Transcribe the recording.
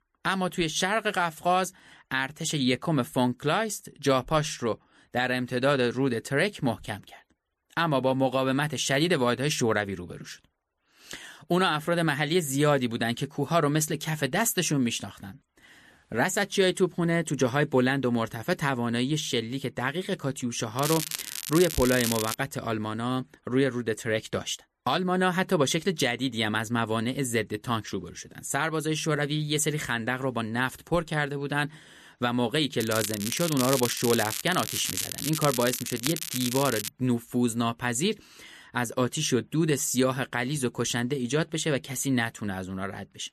اما توی شرق قفقاز ارتش یکم فونکلایست جاپاش رو در امتداد رود ترک محکم کرد اما با مقاومت شدید واحدهای شوروی روبرو شد. اونا افراد محلی زیادی بودند که کوه ها رو مثل کف دستشون میشناختن. چی های توپخونه تو جاهای بلند و مرتفع توانایی شلی که دقیق کاتیوشه ها رو روی پولای موقت آلمانا روی رود ترک داشت. آلمانا حتی با شکل جدیدی هم از موانع ضد تانک روبرو شدند. سربازای شوروی یه سری خندق رو با نفت پر کرده بودند و موقعی که لازم میشد اونها رو با شعل افکن آتیش میزدن این کار باعث میشد یه دیوار نفوذ ناپذیر از آتیش و دود سیاه قلیز و کشنده ایجاد بشه و کسی نتونه از اونها رد بشه